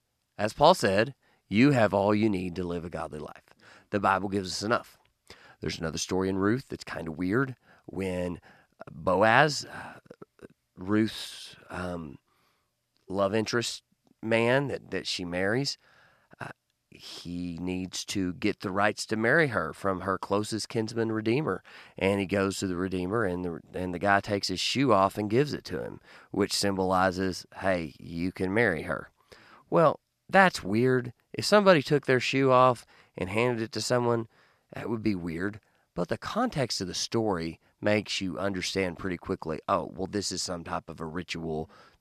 as Paul said, you have all you need to live a godly life. The Bible gives us enough. There's another story in Ruth that's kind of weird. When Boaz, Ruth's um, love interest man that, that she marries, he needs to get the rights to marry her from her closest kinsman redeemer, and he goes to the redeemer, and the and the guy takes his shoe off and gives it to him, which symbolizes, hey, you can marry her. Well, that's weird. If somebody took their shoe off and handed it to someone, that would be weird. But the context of the story makes you understand pretty quickly. Oh, well, this is some type of a ritual